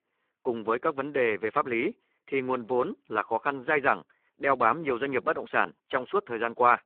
cùng với các vấn đề về pháp lý thì nguồn vốn là khó khăn dai dẳng đeo bám nhiều doanh nghiệp bất động sản trong suốt thời gian qua.